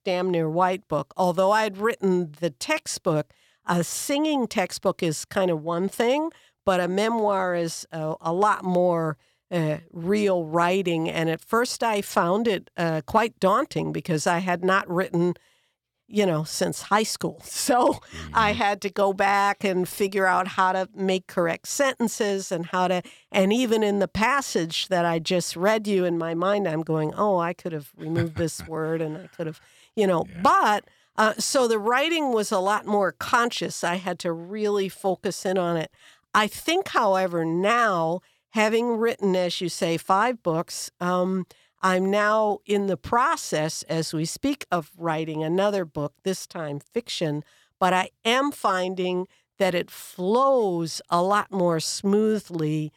damn near white book, although I had written the textbook, a singing textbook is kind of one thing, but a memoir is a, a lot more uh, real writing, and at first I found it uh, quite daunting because I had not written you know since high school so mm-hmm. i had to go back and figure out how to make correct sentences and how to and even in the passage that i just read you in my mind i'm going oh i could have removed this word and i could have you know yeah. but uh, so the writing was a lot more conscious i had to really focus in on it i think however now having written as you say five books um I'm now in the process, as we speak, of writing another book, this time fiction, but I am finding that it flows a lot more smoothly